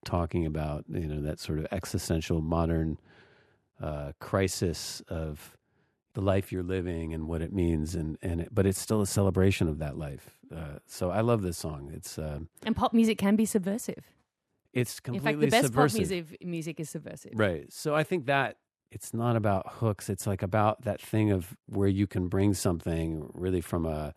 talking about you know that sort of existential modern uh crisis of the life you're living and what it means and and it, but it's still a celebration of that life uh, so i love this song it's uh, and pop music can be subversive it's completely subversive the best subversive. pop music, music is subversive right so i think that it's not about hooks it's like about that thing of where you can bring something really from a,